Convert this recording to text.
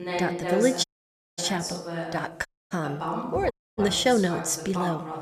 Or in the show notes below.